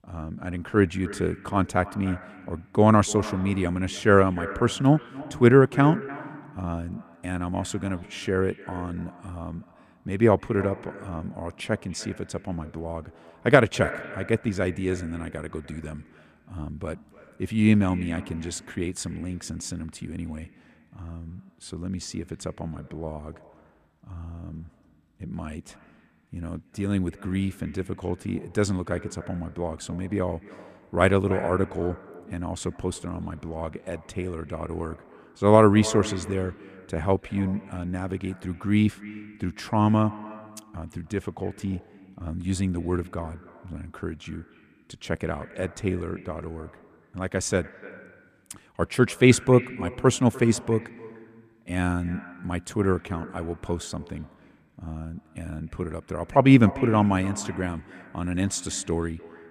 I'd encourage you to contact me or go on our social media. I'm going to share my personal Twitter account, uh, and I'm also going to share it on um, maybe I'll put it up um, or I'll check and see if it's up on my blog. I got to check. I get these ideas, and then I got to go do them. Um, but if you email me, I can just create some links and send them to you anyway. Um, so let me see if it's up on my blog. Um, it might. You know, dealing with grief and difficulty. It doesn't look like it's up on my blog. So maybe I'll write a little article and also post it on my blog, edtaylor.org. There's a lot of resources there to help you uh, navigate through grief, through trauma, uh, through difficulty um, using the Word of God. I encourage you to check it out, edtaylor.org. And like I said, our church facebook, my personal facebook, and my twitter account, i will post something uh, and put it up there. i'll probably even put it on my instagram, on an insta story,